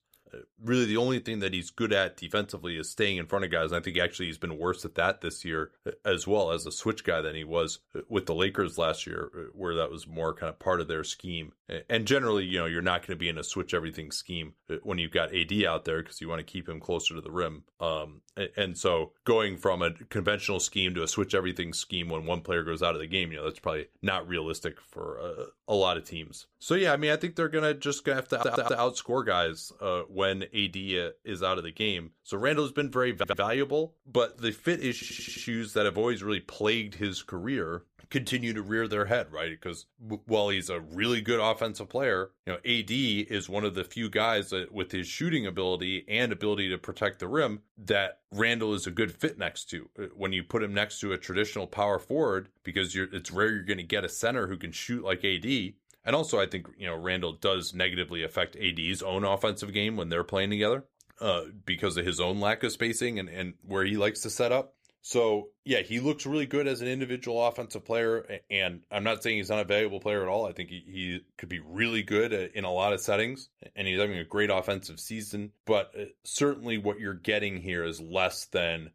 Really, the only thing that he's good at defensively is staying in front of guys, and I think actually he's been worse at that this year as well as a switch guy than he was with the Lakers last year, where that was more kind of part of their scheme. And generally, you know, you're not going to be in a switch everything scheme when you've got AD out there because you want to keep him closer to the rim. Um, And so, going from a conventional scheme to a switch everything scheme when one player goes out of the game, you know, that's probably not realistic for uh, a lot of teams. So yeah, I mean, I think they're gonna just gonna have to outscore guys uh, when ad is out of the game so randall has been very valuable but the fit issues that have always really plagued his career continue to rear their head right because w- while he's a really good offensive player you know ad is one of the few guys that, with his shooting ability and ability to protect the rim that randall is a good fit next to when you put him next to a traditional power forward because you're it's rare you're going to get a center who can shoot like ad and also i think you know randall does negatively affect ad's own offensive game when they're playing together uh, because of his own lack of spacing and, and where he likes to set up. So, yeah, he looks really good as an individual offensive player. And I'm not saying he's not a valuable player at all. I think he, he could be really good at, in a lot of settings and he's having a great offensive season. But uh, certainly, what you're getting here is less than